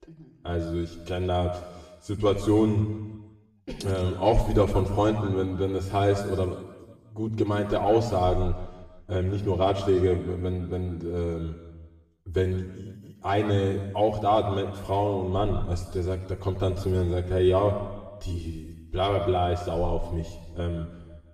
Mhm. Also, ich kenne da Situationen äh, auch wieder von Freunden, wenn, wenn das heißt, oder gut gemeinte Aussagen. Ähm, nicht nur Ratschläge, wenn, wenn, ähm, wenn eine auch da Frauen und Mann, also der sagt, da kommt dann zu mir und sagt, hey ja, die bla bla bla ist sauer auf mich. Ähm,